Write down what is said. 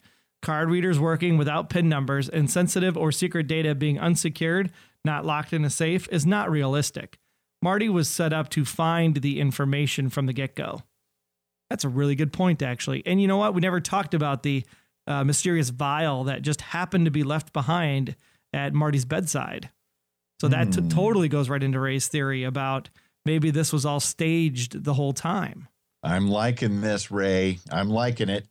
Card readers working without PIN numbers and sensitive or secret data being unsecured, not locked in a safe, is not realistic. Marty was set up to find the information from the get go. That's a really good point, actually. And you know what? We never talked about the uh, mysterious vial that just happened to be left behind at Marty's bedside. So that mm. t- totally goes right into Ray's theory about maybe this was all staged the whole time. I'm liking this, Ray. I'm liking it.